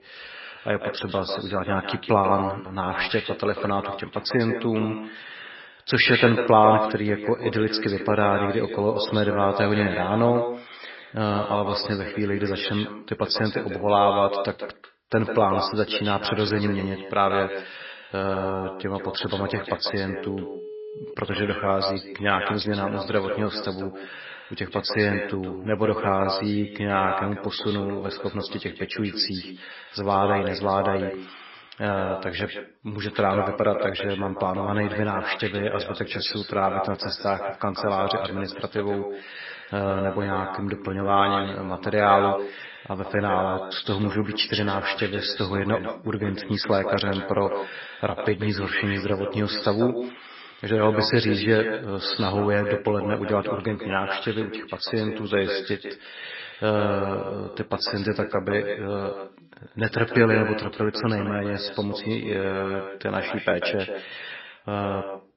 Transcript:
a je potřeba si udělat nějaký plán o návštěv a telefonátu k těm pacientům, což je ten plán, který jako idylicky vypadá někdy okolo 8. 9. hodiny ráno, ale vlastně ve chvíli, kdy začneme ty pacienty obvolávat, tak ten plán se začíná přirozeně měnit právě těma potřebama těch pacientů, protože dochází k nějakým změnám u zdravotního stavu u těch pacientů, nebo dochází k nějakému posunu ve schopnosti těch pečujících, zvládají, nezvládají, takže může to ráno vypadat, takže mám plánované dvě návštěvy a zbytek času trávit na cestách v kanceláři administrativou nebo nějakým doplňováním materiálu a ve finále z toho můžou být čtyři návštěvy, z toho jedno urgentní s lékařem pro rapidní zhoršení zdravotního stavu takže dalo by se říct, že snahou je dopoledne udělat urgentní návštěvy u těch pacientů, zajistit ty pacienty tak, aby netrpěli nebo trpěli co nejméně s pomocí té naší péče.